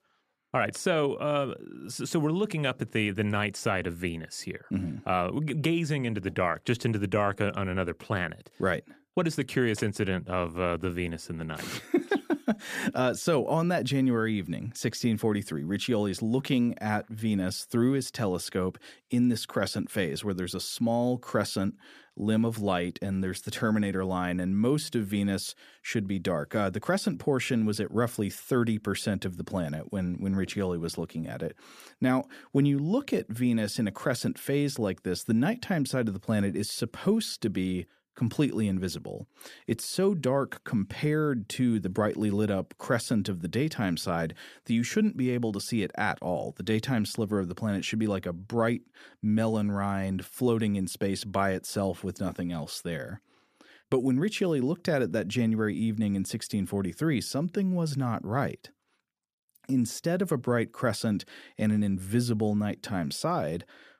all right so uh, so we're looking up at the the night side of Venus here mm-hmm. uh, gazing into the dark, just into the dark on another planet, right. What is the curious incident of uh, the Venus in the night? Uh, so, on that January evening, 1643, Riccioli is looking at Venus through his telescope in this crescent phase where there's a small crescent limb of light and there's the terminator line, and most of Venus should be dark. Uh, the crescent portion was at roughly 30% of the planet when, when Riccioli was looking at it. Now, when you look at Venus in a crescent phase like this, the nighttime side of the planet is supposed to be. Completely invisible. It's so dark compared to the brightly lit up crescent of the daytime side that you shouldn't be able to see it at all. The daytime sliver of the planet should be like a bright melon rind floating in space by itself with nothing else there. But when Riccioli looked at it that January evening in 1643, something was not right. Instead of a bright crescent and an invisible nighttime side,